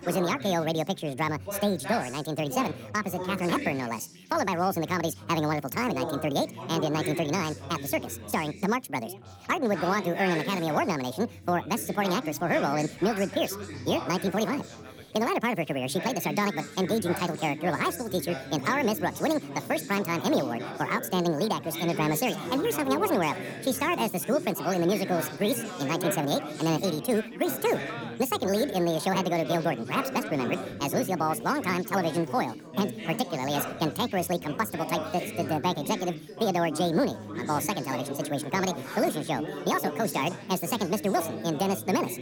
was in the RKO Radio Pictures drama Stage Door in 1937, opposite Catherine Hepburn, no less followed by roles in the comedies Having a Wonderful Time in 1938 and in 1939 at the Circus starring the Marx Brothers. Arden would go on to earn an Academy Award nomination for Best Supporting Actress for her role in Mildred Pierce, year 1945. In the latter part of her career, she played the sardonic but engaging title character of a high school teacher in Our Miss Brooks, winning the first Primetime Emmy Award for Outstanding Lead Actress in a Drama Series. And here's something I wasn't aware of. She starred as the school principal in the musicals Grease in 1978 and then in 82, Grease 2. The second lead in the show had to go to Gail Gordon, perhaps best remembered as Lucille Ball's longtime television foil. And particularly as cantankerously combustible type fisted bank executive Theodore J. Mooney on Ball's second television situation comedy, The Lucian Show. He also co starred as the second Mr. Wilson in Dennis the Menace.